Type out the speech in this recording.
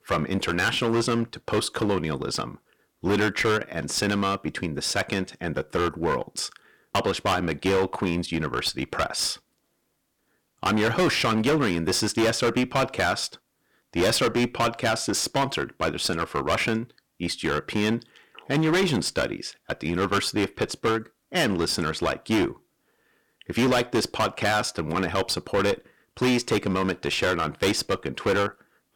from Internationalism to Postcolonialism Literature and Cinema Between the Second and the Third Worlds, published by McGill Queens University Press. I'm your host, Sean Gilring, and this is the SRB Podcast. The SRB Podcast is sponsored by the Center for Russian, East European, and Eurasian Studies at the University of Pittsburgh and listeners like you. If you like this podcast and want to help support it, please take a moment to share it on Facebook and Twitter.